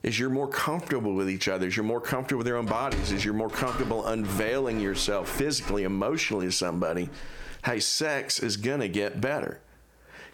As you're more comfortable with each other, as you're more comfortable with your own bodies, as you're more comfortable unveiling yourself physically, emotionally to somebody, hey, sex is going to get better.